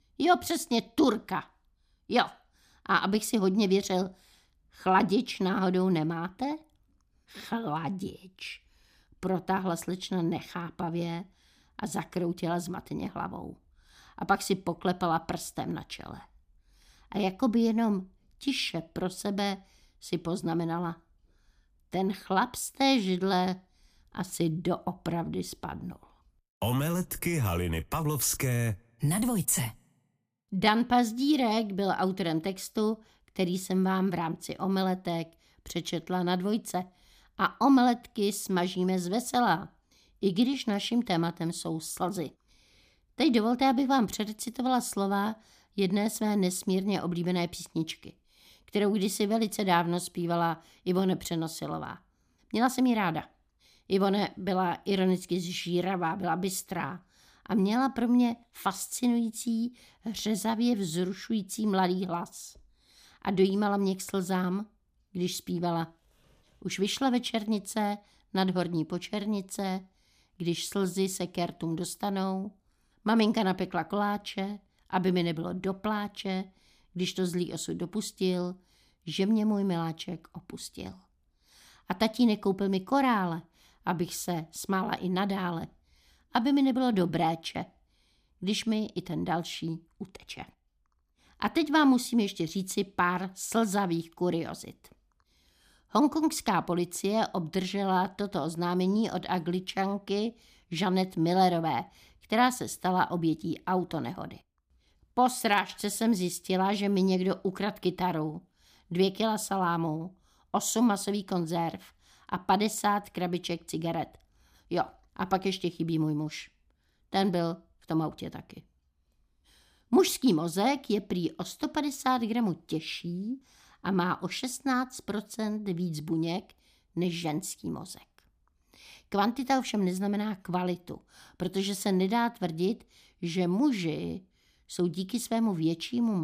Jo, přesně, turka. Jo, a abych si hodně věřil, chladič náhodou nemáte? Chladič, protáhla slečna nechápavě a zakroutila zmateně hlavou. A pak si poklepala prstem na čele. A jako by jenom tiše pro sebe si poznamenala: Ten chlap z té židle asi doopravdy spadnul. Omeletky Haliny Pavlovské na dvojce. Dan Pazdírek byl autorem textu, který jsem vám v rámci omeletek přečetla na dvojce. A omeletky smažíme z veselá, i když naším tématem jsou slzy. Teď dovolte, abych vám předecitovala slova jedné své nesmírně oblíbené písničky, kterou kdysi velice dávno zpívala Ivone Přenosilová. Měla se mi ráda. Ivone byla ironicky zžíravá, byla bystrá a měla pro mě fascinující, řezavě vzrušující mladý hlas. A dojímala mě k slzám, když zpívala: Už vyšla večernice, nadhorní počernice, když slzy se kertům dostanou. Maminka napekla koláče, aby mi nebylo dopláče, když to zlý osud dopustil, že mě můj miláček opustil. A tatínek nekoupil mi korále, abych se smála i nadále, aby mi nebylo dobréče, když mi i ten další uteče. A teď vám musím ještě říci pár slzavých kuriozit. Hongkongská policie obdržela toto oznámení od agličanky Janet Millerové, která se stala obětí autonehody. Po srážce jsem zjistila, že mi někdo ukradl kytaru, dvě kila salámu, osm masový konzerv a padesát krabiček cigaret. Jo, a pak ještě chybí můj muž. Ten byl v tom autě taky. Mužský mozek je prý o 150 gramů těžší a má o 16% víc buněk než ženský mozek. Kvantita ovšem neznamená kvalitu, protože se nedá tvrdit, že muži jsou díky svému většímu